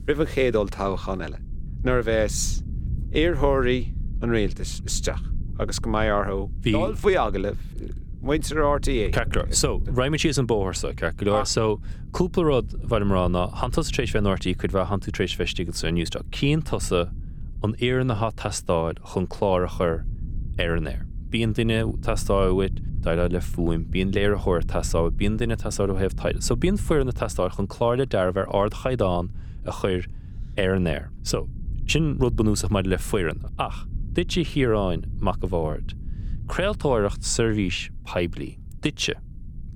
River Hedol Tau Honelle, Nerves, Ear Hori, and Realtis, is Winter RTH. So, Rime Chies Bohorsa, So, Kuplerod Vadim Rana, Hantus Trace Venorti, could Vahantu Trace Vestigalso and used to tosa on ear in the hot testard, Hun Claracher, Erin Air. Bij een dinge te staan wordt daar leraar voor. Bij een leerhoud te staan, bij een dinge te staan wordt heeft tijd. Zo bij een feirende te staan, kun klaar de daarover aard gaïdan, of gewoon er en daar. Zo, jin rodbonussen af met leraar feiren. Ach, dit je hier aan, Ditje. gewaard. Kraltoren service piebli. Dit je?